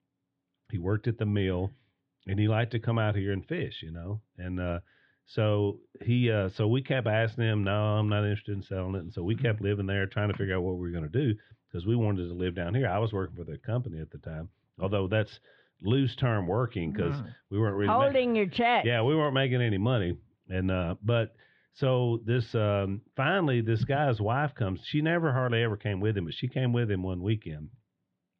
he worked at the mill and he liked to come out here and fish you know and uh so he, uh, so we kept asking him. No, I'm not interested in selling it. And so we kept living there, trying to figure out what we were going to do because we wanted to live down here. I was working for the company at the time, although that's loose term working because mm. we weren't really holding ma- your check. Yeah, we weren't making any money. And uh, but so this um, finally, this guy's wife comes. She never hardly ever came with him, but she came with him one weekend,